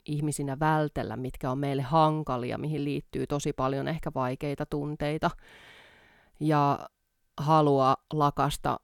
ihmisinä vältellä, mitkä on meille hankalia, mihin liittyy tosi paljon ehkä vaikeita tunteita, ja halua lakasta